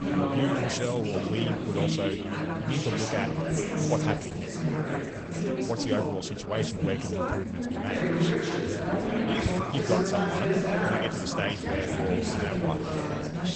you know, you, Michelle, or we would also, you know, we need to look at well, what's happening here. What's the overall situation? Where can the improvements be made? Mm. If you've got someone and they get to the stage where, well, you know what,